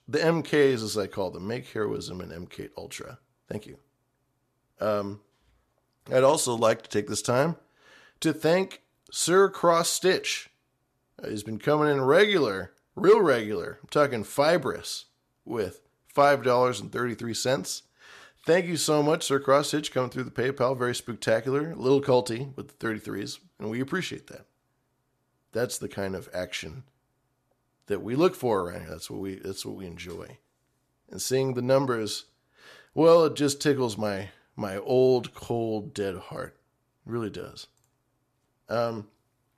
the mk's as i call them make heroism and mk ultra thank you um, i'd also like to take this time to thank sir cross stitch uh, he's been coming in regular real regular i'm talking fibrous with $5.33 thank you so much sir cross stitch coming through the paypal very spectacular little culty with the 33s and we appreciate that that's the kind of action that we look for around here. That's what we. That's what we enjoy, and seeing the numbers, well, it just tickles my my old, cold, dead heart. It really does. Um,